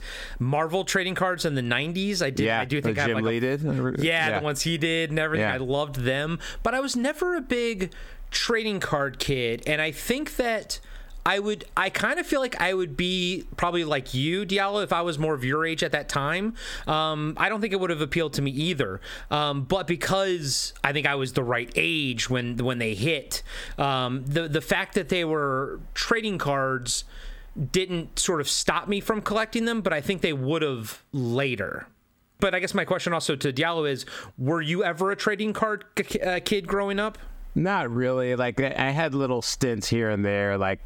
marvel trading cards in the 90s i did yeah, i do think i Jim like a, did yeah, yeah the ones he did and everything yeah. i loved them but i was never a big trading card kid and i think that i would i kind of feel like i would be probably like you Diallo if i was more of your age at that time um i don't think it would have appealed to me either um but because i think i was the right age when when they hit um the the fact that they were trading cards didn't sort of stop me from collecting them but i think they would have later but i guess my question also to Diallo is were you ever a trading card k- uh, kid growing up not really like i had little stints here and there like